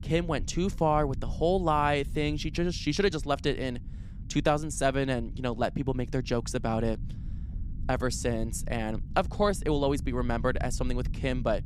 Kim went too far with the whole lie thing she just she should have just left it in 2007 and you know let people make their jokes about it ever since and of course it will always be remembered as something with Kim but